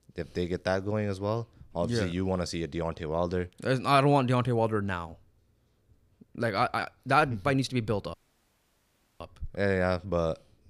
if they get that going as well Obviously, yeah. you want to see a Deontay Wilder. I don't want Deontay Wilder now. Like, I, I that fight needs to be built up. Yeah, yeah, but